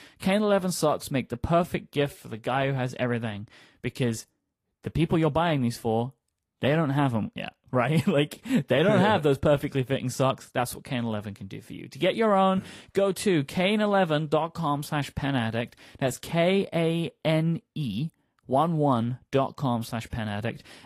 Cane 11 socks make the perfect gift for the guy who has everything because the people you're buying these for, they don't have them, yeah, right? Like they don't have those perfectly fitting socks. That's what Cane 11 can do for you. To get your own, go to cane11.com/penaddict. That's K A N E one one.com slash pen